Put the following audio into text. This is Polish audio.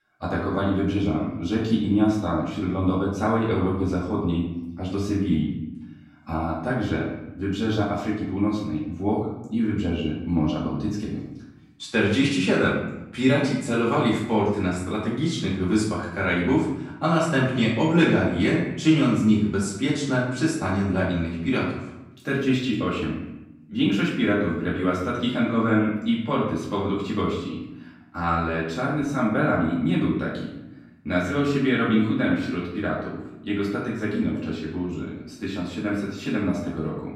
Atakowali wybrzeża rzeki i miasta śródlądowe całej Europy Zachodniej aż do Sewilli, a także wybrzeża Afryki Północnej, Włoch i wybrzeży Morza Bałtyckiego. 47. Piraci celowali w porty na strategicznych Wyspach Karaibów, a następnie oblegali je, czyniąc z nich bezpieczne przystanie dla innych piratów. 48. Większość piratów grabiła statki handlowe i porty z powodu chciwości. Ale czarny Sam Bellamy nie był taki. Nazywał siebie Robin Hoodem wśród piratów. Jego statek zaginął w czasie burzy z 1717 roku.